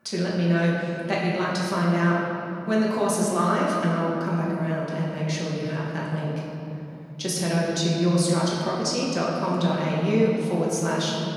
to let me know that you'd like to find out when the course is live, and I will come back around and make sure you have that link. Just head over to yourstrataproperty.com.au forward slash